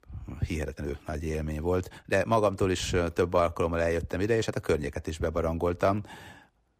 hihetetlenül nagy élmény volt. De magamtól is több alkalommal eljöttem ide, és hát a környéket is bebarangoltam.